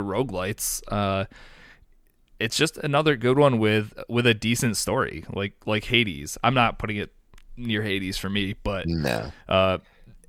rogue lights, uh, it's just another good one with with a decent story, like like Hades. I'm not putting it near Hades for me, but. No. Uh,